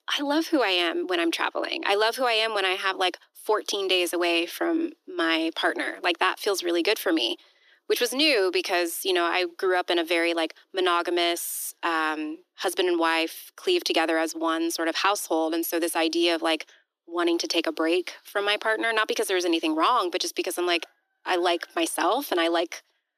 I love who I am when I'm traveling. I love who I am when I have, like, 14 days away from my partner. Like, that feels really good for me. Which was new because you know I grew up in a very like monogamous um, husband and wife cleaved together as one sort of household, and so this idea of like wanting to take a break from my partner, not because there was anything wrong, but just because I'm like I like myself and I like